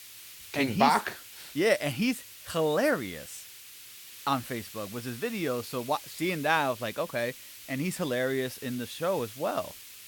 King and Bach. yeah, and he's hilarious on Facebook with his videos. So seeing that, I was like, "Okay," and he's hilarious in the show as well.